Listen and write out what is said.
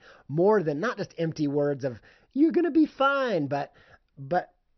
more than not just empty words of you're gonna be fine, but but